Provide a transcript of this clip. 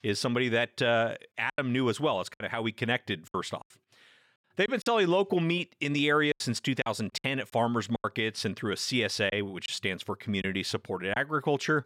is somebody that uh, Adam knew as well. It's kind of how we connected, first off. They've been selling local meat in the area since 2010 at farmers markets and through a CSA, which stands for Community Supported Agriculture,